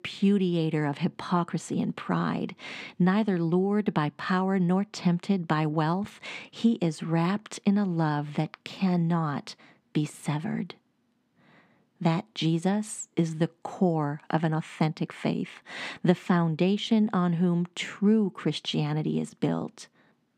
of hypocrisy and pride, neither lured by power nor tempted by wealth, he is wrapped in a love that cannot be severed. That Jesus is the core of an authentic faith, the foundation on whom true Christianity is built.